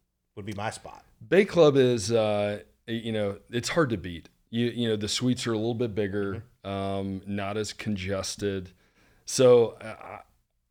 would be my spot. Bay Club is, uh, you know, it's hard to beat. You, you know, the suites are a little bit bigger, mm-hmm. um, not as congested. So,